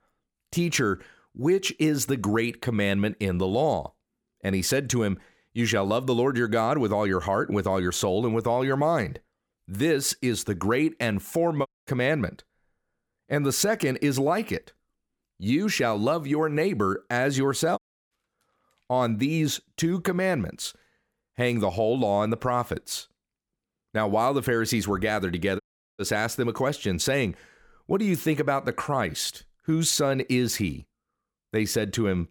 Teacher, which is the great commandment in the law? And he said to him, you shall love the Lord your God with all your heart, with all your soul, and with all your mind. This is the great and foremost commandment. And the second is like it You shall love your neighbor as yourself. On these two commandments hang the whole law and the prophets. Now, while the Pharisees were gathered together, Jesus asked them a question, saying, What do you think about the Christ? Whose son is he? They said to him,